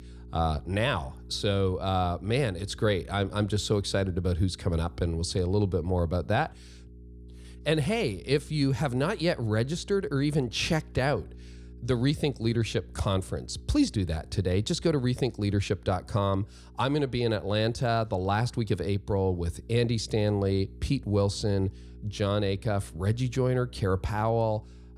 uh, now so uh, man it's great I'm, I'm just so excited about who's coming up and we'll say a little bit more about that and hey, if you have not yet registered or even checked out the Rethink Leadership Conference, please do that today. Just go to RethinkLeadership.com. I'm going to be in Atlanta the last week of April with Andy Stanley, Pete Wilson, John Acuff, Reggie Joyner, Kara Powell,